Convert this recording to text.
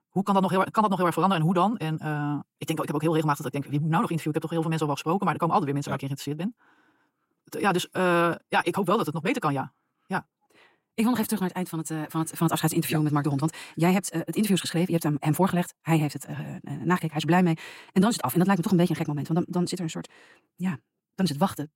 hoe kan dat, nog heel, kan dat nog heel erg veranderen? En hoe dan? En uh, ik denk ook, ik heb ook heel regelmatig. dat Ik denk, wie moet ik nou nog interviewen? Ik heb toch heel veel mensen al wel gesproken, maar er komen altijd weer mensen ja. waar ik in geïnteresseerd ben. Ja, dus. Uh, ja, ik hoop wel dat het nog beter kan, ja. ja. Ik wil nog even terug naar het eind van het, uh, van het, van het afscheidsinterview ja. met Mark de Hond. Want jij hebt uh, het interview is geschreven, je hebt hem, hem voorgelegd, hij heeft het uh, uh, uh, nagekeken, hij is er blij mee. En dan is het af. En dat lijkt me toch een beetje een gek moment. Want dan, dan zit er een soort, ja, dan is het wachten